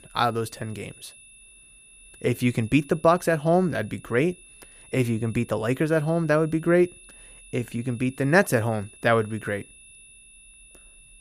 out of those 10 games if you can beat the bucks at home that'd be great if you can beat the lakers at home that would be great if you can beat the nets at home that would be great